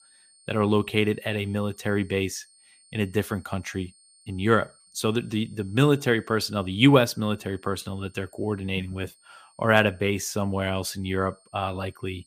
that are located at a military base in a different country in Europe. So the, the, the military personnel the U.S military personnel that they're coordinating with are at a base somewhere else in Europe, uh, likely